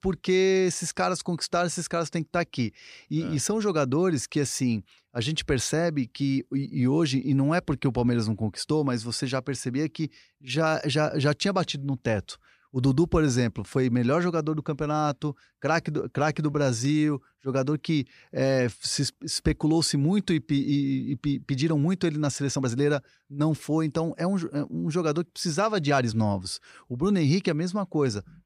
porque esses caras conquistaram, esses caras têm que estar aqui. E, é. e são jogadores que, assim, a gente percebe que, e, e hoje, e não é porque o Palmeiras não conquistou, mas você já percebia que já, já, já tinha batido no teto. O Dudu, por exemplo, foi o melhor jogador do campeonato, craque do, do Brasil, jogador que é, se especulou-se muito e, e, e pediram muito ele na seleção brasileira, não foi. Então, é um, é um jogador que precisava de ares novos. O Bruno Henrique é a mesma coisa.